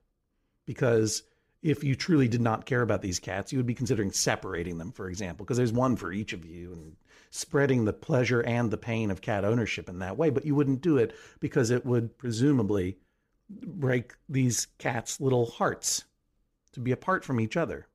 because if you truly did not care about these cats, you would be considering separating them, for example, because there's one for each of you and spreading the pleasure and the pain of cat ownership in that way. But you wouldn't do it because it would presumably break these cats' little hearts to be apart from each other.